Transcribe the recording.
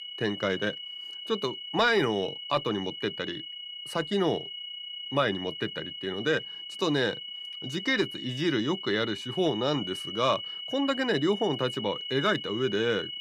、展開で。ちょっと前の後に持ってったり、先の前に持ってったりっていうので、ちょっとね、時系列いじるよくやる手法なんですが、こんだけね、両方の立場を描いた上で